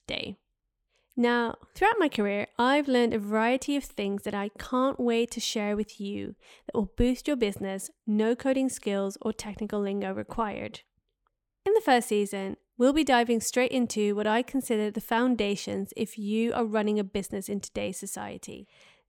day. Now, throughout my career, I've learned a variety of things that I can't wait to share with you that will boost your business, no coding skills or technical lingo required. In the first season, we'll be diving straight into what I consider the foundations if you are running a business in today's society.